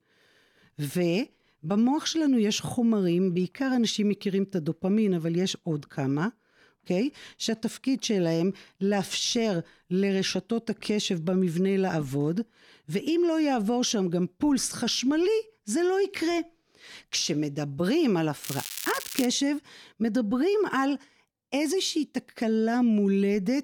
ובמוח שלנו יש חומרים, בעיקר אנשים מכירים את הדופמין, אבל יש עוד כמה, אוקיי? Okay? שהתפקיד שלהם לאפשר לרשתות הקשב במבנה לעבוד, ואם לא יעבור שם גם פולס חשמלי, זה לא יקרה. כשמדברים על הפרעת קשב, מדברים על... איזושהי תקלה